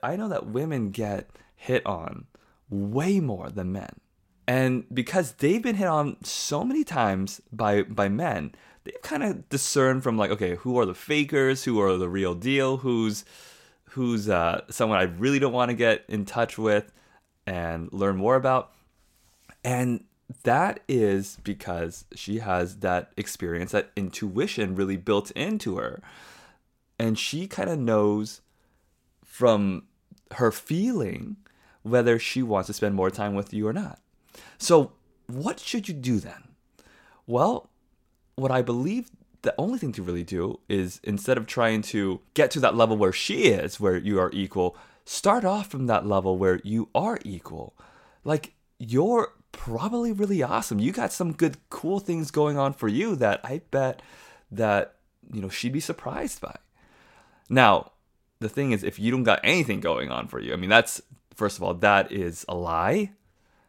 I know that women get hit on way more than men. And because they've been hit on so many times by by men, they've kind of discerned from like, okay, who are the fakers, who are the real deal, who's who's uh, someone I really don't want to get in touch with and learn more about. And that is because she has that experience, that intuition really built into her, and she kind of knows from her feeling whether she wants to spend more time with you or not so what should you do then well what i believe the only thing to really do is instead of trying to get to that level where she is where you are equal start off from that level where you are equal like you're probably really awesome you got some good cool things going on for you that i bet that you know she'd be surprised by now the thing is if you don't got anything going on for you i mean that's first of all that is a lie